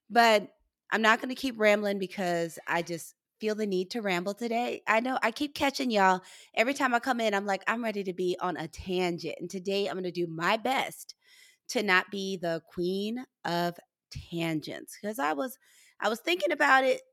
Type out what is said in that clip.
But I'm not going to keep rambling because I just, the need to ramble today. I know I keep catching y'all. Every time I come in, I'm like, I'm ready to be on a tangent. And today I'm gonna do my best to not be the queen of tangents. Because I was I was thinking about it